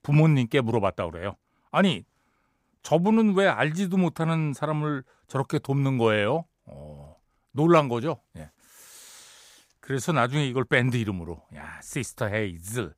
부모님께 물어봤다 그래요. 아니, 저분은 왜 알지도 못하는 사람을 저렇게 돕는 거예요? 어, 놀란 거죠. 예. 그래서 나중에 이걸 밴드 이름으로 야, 시스터 헤이즈.